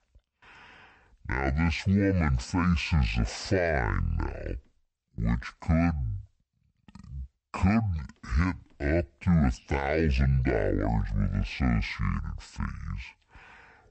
now this woman faces a fine now which could could hit up to a thousand dollars with associated fees